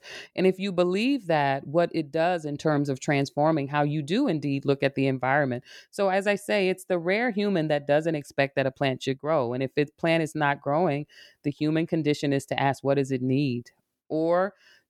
and if you believe that what it does in terms of transforming, how you do indeed look at the environment, so as I say, it's the rare human that doesn't expect that a plant should grow, and if its plant is not growing, the human condition is to ask what does it need or